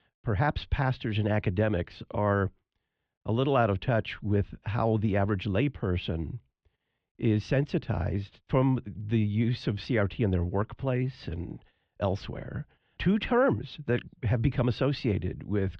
perhaps pastors and academics are a little out of touch with how the average layperson is sensitized from the use of CRT in their workplace and elsewhere. Two terms that have become associated with